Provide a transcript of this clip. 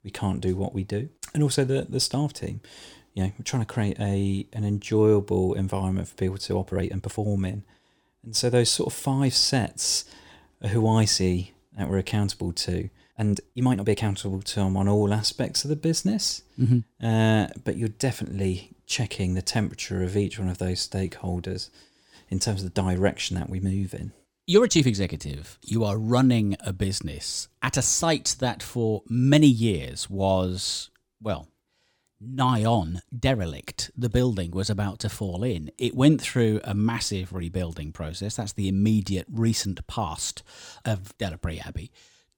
we can't do what we do. And also the, the staff team, you know, we're trying to create a, an enjoyable environment for people to operate and perform in. And so those sort of five sets are who I see that we're accountable to. And you might not be accountable to them on all aspects of the business, mm-hmm. uh, but you're definitely checking the temperature of each one of those stakeholders in terms of the direction that we move in. You're a chief executive. You are running a business at a site that for many years was, well, nigh on, derelict. The building was about to fall in. It went through a massive rebuilding process. That's the immediate recent past of Delapree Abbey.